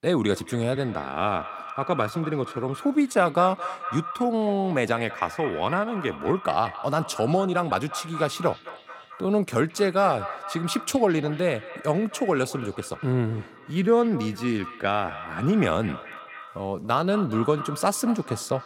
우리가 집중해야 된다. 아까 말씀드린 것처럼 소비자가 유통매장에 가서 원하는 게 뭘까. 어난 점원이랑 마주치기가 싫어. 또는 결제가 지금 10초 걸리는데 0초 걸렸으면 좋겠어. 음. 이런 니즈일까. 아니면 어, 나는 물건 좀 쌌으면 좋겠어.